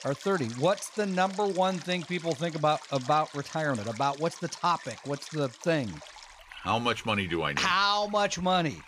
are thirty. What's the number one thing people think about about retirement about what's the topic what's the thing? How much money do I need? how much money